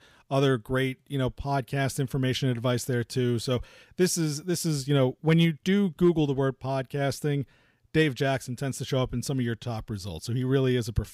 other great you know podcast information and advice there too so this is this is you know when you do google the word podcasting dave jackson tends to show up in some of your top results so he really is a